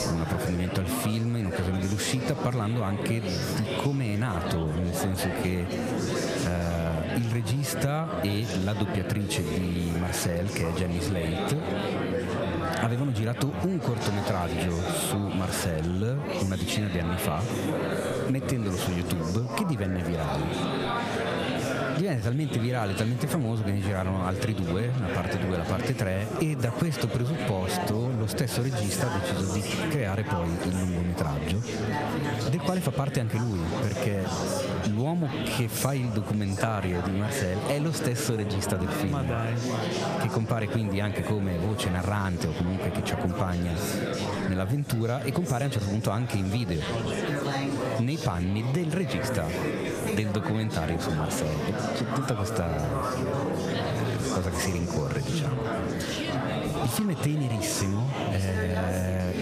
un approfondimento al film in occasione dell'uscita parlando anche di come è nato, nel senso che uh, il regista e la doppiatrice di Marcel, che è Jenny Slate, avevano girato un cortometraggio su Marcel una decina di anni fa, mettendolo su YouTube, che divenne virale. Diviene talmente virale, talmente famoso che ne girarono altri due, la parte 2 e la parte 3, e da questo presupposto lo stesso regista ha deciso di creare poi il lungometraggio, del quale fa parte anche lui, perché l'uomo che fa il documentario di Marcel è lo stesso regista del film, Ma dai. che compare quindi anche come voce narrante o comunque che ci accompagna nell'avventura e compare a un certo punto anche in video, nei panni del regista. Del documentario su Marcel c'è tutta questa eh, cosa che si rincorre, diciamo. Mm-hmm. Il film è tenerissimo